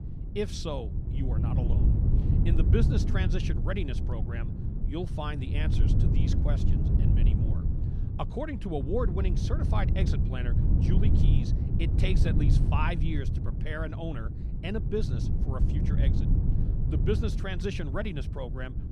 If so, you are not alone. In the business transition readiness program, you'll find the answers to these questions and many more. According to award-winning certified exit planner Julie Keys, it takes at least 5 years to prepare an owner and a business for a future exit. The Business Transition Readiness Program